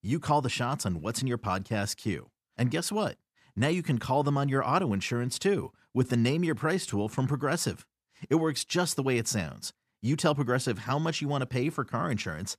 you call the shots on what's in your podcast queue. And guess what? Now you can call them on your auto insurance too with the Name Your Price tool from Progressive. It works just the way it sounds. You tell Progressive how much you want to pay for car insurance,